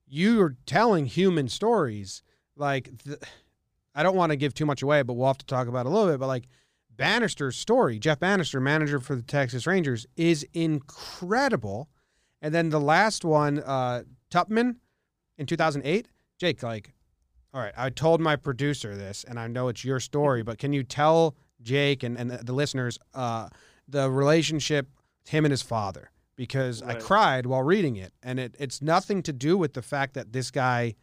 You are telling human stories like. The, i don't want to give too much away but we'll have to talk about it a little bit but like bannister's story jeff bannister manager for the texas rangers is incredible and then the last one uh, tupman in 2008 jake like all right i told my producer this and i know it's your story but can you tell jake and, and the listeners uh, the relationship with him and his father because right. i cried while reading it and it, it's nothing to do with the fact that this guy